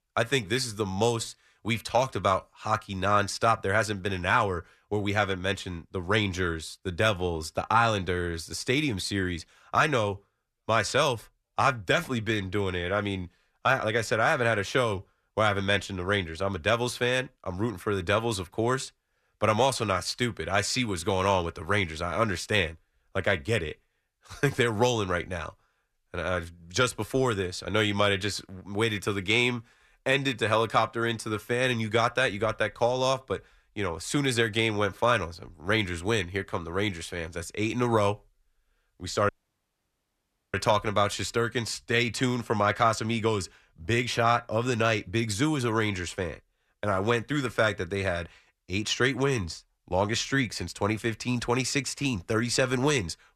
I think this is the most we've talked about hockey nonstop. There hasn't been an hour where we haven't mentioned the Rangers, the Devils, the Islanders, the Stadium Series. I know myself, I've definitely been doing it. I mean, I, like I said, I haven't had a show where I haven't mentioned the Rangers. I'm a Devils fan. I'm rooting for the Devils, of course, but I'm also not stupid. I see what's going on with the Rangers. I understand. Like, I get it. Like, they're rolling right now and I, just before this i know you might have just waited till the game ended to helicopter into the fan and you got that you got that call off but you know as soon as their game went finals rangers win here come the rangers fans that's eight in a row we started talking about shusterkin stay tuned for my Casamigos big shot of the night big zoo is a rangers fan and i went through the fact that they had eight straight wins longest streak since 2015-2016 37 wins